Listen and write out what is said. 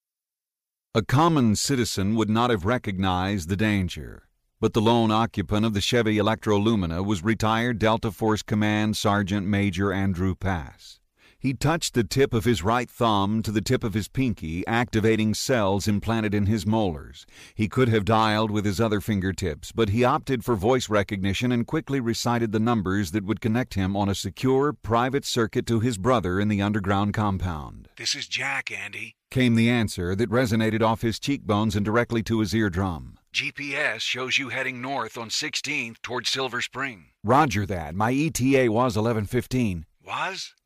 A common citizen would not have recognized the danger but the lone occupant of the Chevy Electrolumina was retired Delta Force command sergeant major Andrew Pass he touched the tip of his right thumb to the tip of his pinky activating cells implanted in his molars he could have dialed with his other fingertips but he opted for voice recognition and quickly recited the numbers that would connect him on a secure private circuit to his brother in the underground compound this is Jack Andy came the answer that resonated off his cheekbones and directly to his eardrum GPS shows you heading north on 16th towards Silver Spring. Roger that. My ETA was 1115. Was?